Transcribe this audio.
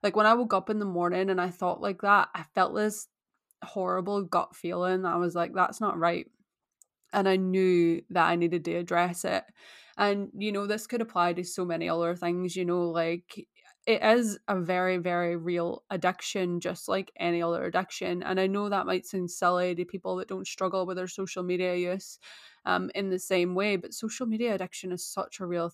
Like when I woke up in the morning and I thought like that, I felt this horrible gut feeling. I was like, that's not right. And I knew that I needed to address it. And, you know, this could apply to so many other things, you know, like it is a very, very real addiction, just like any other addiction. And I know that might seem silly to people that don't struggle with their social media use um in the same way, but social media addiction is such a real